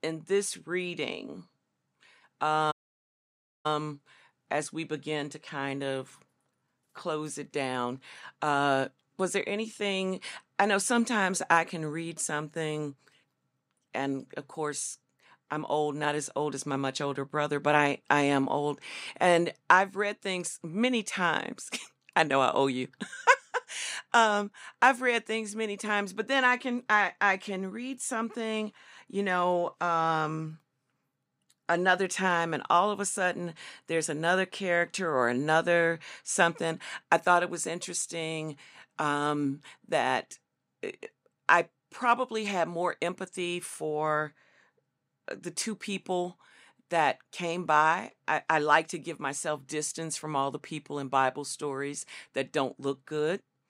in this reading, um, as we begin to kind of close it down, uh, was there anything? I know sometimes I can read something, and of course i'm old not as old as my much older brother but i i am old and i've read things many times i know i owe you um, i've read things many times but then i can i, I can read something you know um, another time and all of a sudden there's another character or another something i thought it was interesting um, that it, i probably had more empathy for the two people that came by, I, I like to give myself distance from all the people in Bible stories that don't look good,